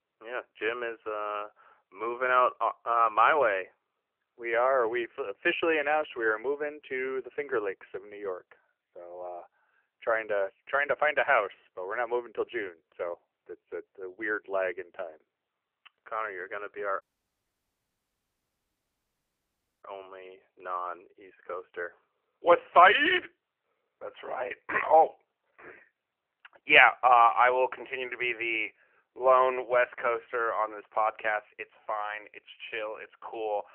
Yeah, Jim is. Uh... Moving out, uh, my way. We are. we officially announced we are moving to the Finger Lakes of New York. So, uh, trying to trying to find a house, but we're not moving until June. So that's a, a weird lag in time. Connor, you're gonna be our only non East Coaster. Was Said? That's right. oh, yeah. Uh, I will continue to be the. Lone West Coaster on this podcast. It's fine. It's chill. It's cool.